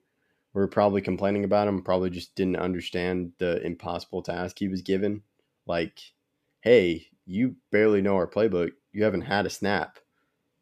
were probably complaining about him probably just didn't understand the impossible task he was given. Like, hey, you barely know our playbook. You haven't had a snap.